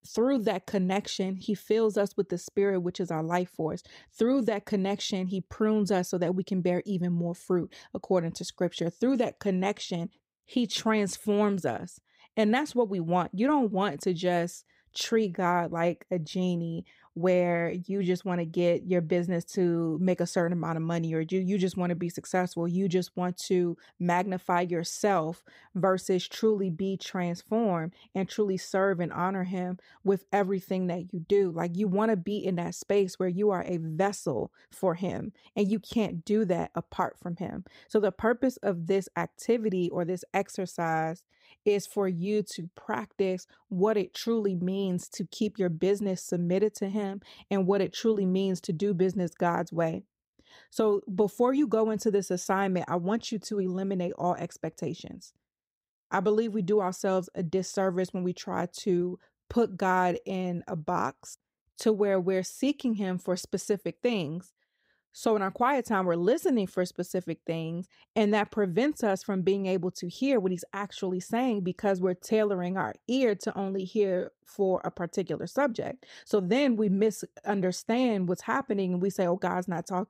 through that connection, He fills us with the Spirit, which is our life force. Through that connection, He prunes us so that we can bear even more fruit, according to scripture. Through that connection, he transforms us. And that's what we want. You don't want to just treat God like a genie. Where you just want to get your business to make a certain amount of money, or you, you just want to be successful. You just want to magnify yourself versus truly be transformed and truly serve and honor him with everything that you do. Like you want to be in that space where you are a vessel for him, and you can't do that apart from him. So, the purpose of this activity or this exercise is for you to practice what it truly means to keep your business submitted to him and what it truly means to do business god's way so before you go into this assignment i want you to eliminate all expectations i believe we do ourselves a disservice when we try to put god in a box to where we're seeking him for specific things so in our quiet time we're listening for specific things and that prevents us from being able to hear what he's actually saying because we're tailoring our ear to only hear for a particular subject. So then we misunderstand what's happening and we say oh God's not